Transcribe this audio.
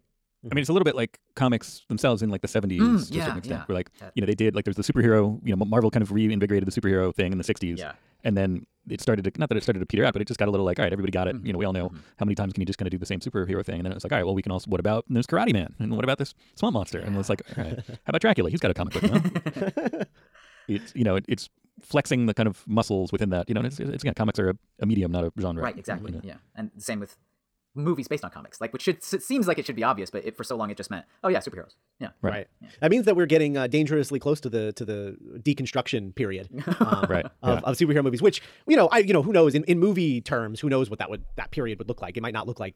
I mean, it's a little bit like comics themselves in like the 70s mm, to yeah, a certain extent. Yeah. Where like, you know, they did, like there's the superhero, you know, Marvel kind of reinvigorated the superhero thing in the 60s. Yeah. And then... It started to not that it started to peter out, but it just got a little like, all right, everybody got it. Mm-hmm. You know, we all know mm-hmm. how many times can you just kind of do the same superhero thing. And then it was like, all right, well, we can also, what about this karate man? And mm-hmm. what about this swamp monster? Yeah. And it's like, all right, how about Dracula? He's got a comic book now. It's, you know, it, you know it, it's flexing the kind of muscles within that, you know, mm-hmm. and it's, it's again, yeah, comics are a, a medium, not a genre, right? Exactly. You know, you know? Yeah. And the same with. Movies based on comics, like which should it seems like it should be obvious, but it for so long, it just meant, oh, yeah, superheroes. Yeah, right. right. Yeah. That means that we're getting uh, dangerously close to the to the deconstruction period. Um, right. Of, yeah. of superhero movies, which you know i you know who knows in in movie terms who knows what that would that period would look like it might not look